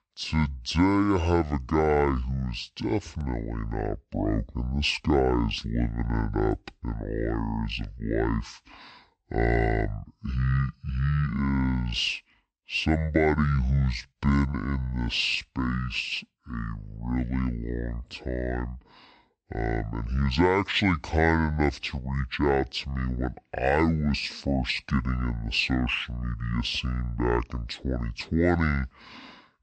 Today, I have a guy who is definitely not broke, and this guy is living it up in all areas of life. Um, he he is somebody who's been in this space a really long time, um, and he was actually kind enough to reach out to me when I was first getting in the social media scene back in 2020.